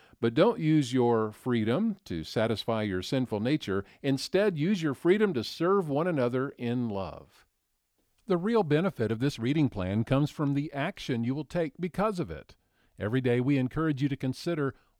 but don't use your freedom to satisfy your sinful nature instead use your freedom to serve one another in love. the real benefit of this reading plan comes from the action you will take because of it. Every day we encourage you to consider